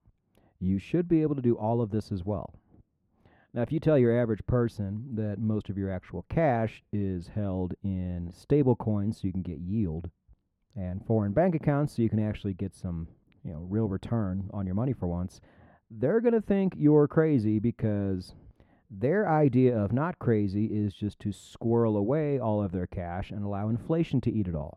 you should be able to do all of this as well. Now if you tell your average person that most of your actual cash is held in stable coins so you can get yield, and foreign bank accounts, so you can actually get some, you know, real return on your money for once, they're gonna think you're crazy because their idea of not crazy is just to squirrel away all of their cash and allow inflation to eat it all.